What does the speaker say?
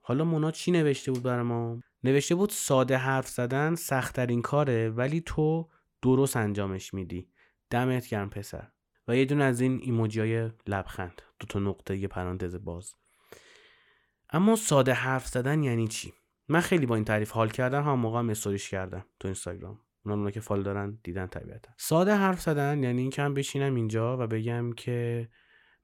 حالا مونا چی نوشته بود برای ما؟ نوشته بود ساده حرف زدن سختترین کاره ولی تو درست انجامش میدی دمت گرم پسر و یه دونه از این ایموجی لبخند دو تا نقطه یه پرانتز باز اما ساده حرف زدن یعنی چی من خیلی با این تعریف حال کردم هم موقع استوریش کردم تو اینستاگرام اونا اونا که فال دارن دیدن طبیعتا ساده حرف زدن یعنی این کم بشینم اینجا و بگم